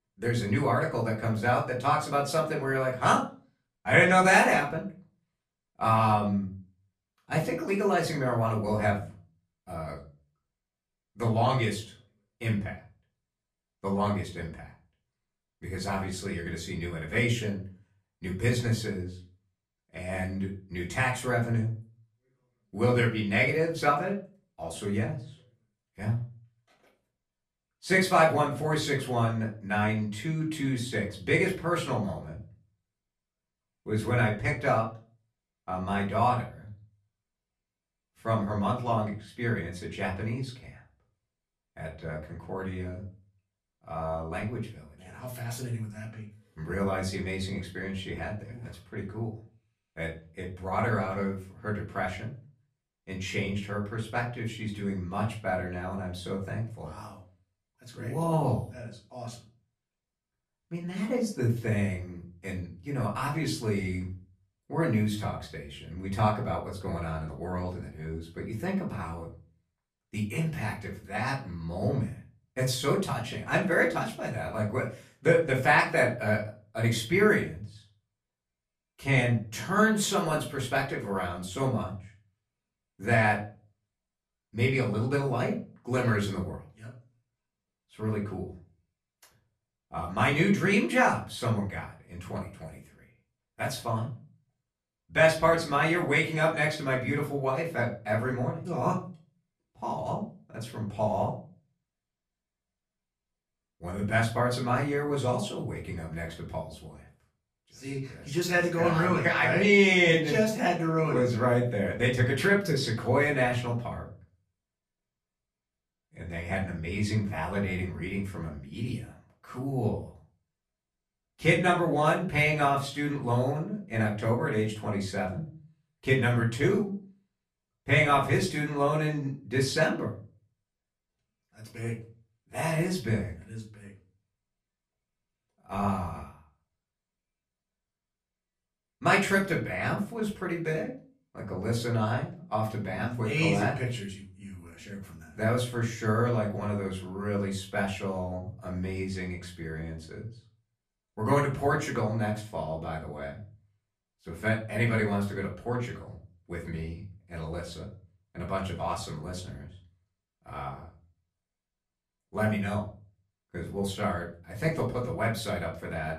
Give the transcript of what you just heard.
there's a new article that comes out that talks about something where you're like, huh, I didn't know that happened. Um, I think legalizing marijuana will have uh, the longest impact, the longest impact, because obviously you're going to see new innovation, new businesses, and new tax revenue. Will there be negatives of it? Also, yes. Yeah. Six five one four six one nine two two six. Biggest personal moment was when I picked up uh, my daughter from her month long experience at Japanese camp at uh, Concordia uh, Language Village. Man, how fascinating would that be? Realize the amazing experience she had there. Ooh. That's pretty cool. It, it brought her out of her depression. And changed her perspective. She's doing much better now, and I'm so thankful. Wow, that's great! Whoa, that is awesome. I mean, that is the thing. And you know, obviously, we're a news talk station. We talk about what's going on in the world and the news. But you think about the impact of that moment. It's so touching. I'm very touched by that. Like what, the the fact that uh, an experience can turn someone's perspective around so much. That maybe a little bit of light glimmers in the world. Yep, it's really cool. Uh, my new dream job someone got in twenty twenty three. That's fun. Best parts of my year: waking up next to my beautiful wife every morning. Oh, Paul. That's from Paul. One of the best parts of my year was also waking up next to Paul's wife. Just, See, he just, just, just had to go God, and ruin. Right? I mean, you just had to ruin. It. Was right there. They took a trip to Sequoia National Park, and they had an amazing validating reading from a medium. Cool. Kid number one paying off student loan in October at age twenty-seven. Kid number two paying off his student loan in December. That's big. That is big. That is big. Ah. Uh, my trip to Banff was pretty big, like Alyssa and I off to Banff amazing with Colette. Amazing pictures you, you uh, shared from that. That was for sure like one of those really special, amazing experiences. We're going to Portugal next fall, by the way. So if anybody wants to go to Portugal with me and Alyssa and a bunch of awesome listeners, uh, let me know because we'll start. I think they'll put the website up for that